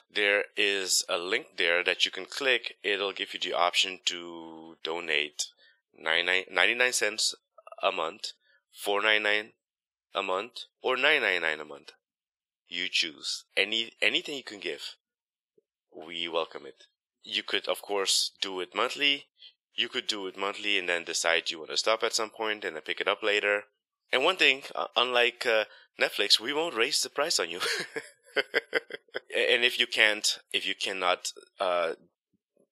there is a link there that you can click. It'll give you the option to donate 99, 99 cents a month, $4.99 a month, or $9.99 a month. You choose any anything you can give, we welcome it. You could, of course, do it monthly. You could do it monthly and then decide you want to stop at some point and then pick it up later. And one thing, unlike uh, Netflix, we won't raise the price on you. and if you can't, if you cannot